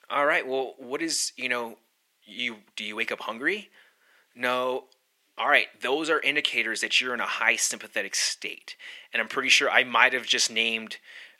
all right well what is you know you do you wake up hungry no all right those are indicators that you're in a high sympathetic state and i'm pretty sure i might have just named